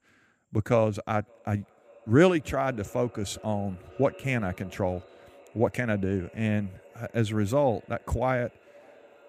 because I, I really tried to focus on what can i control what can i do and as a result that quiet